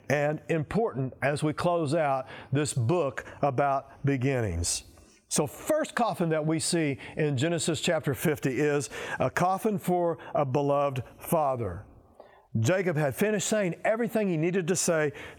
and important as we close out this book about beginnings. So, first coffin that we see in Genesis chapter 50 is a coffin for a beloved father. Jacob had finished saying everything he needed to say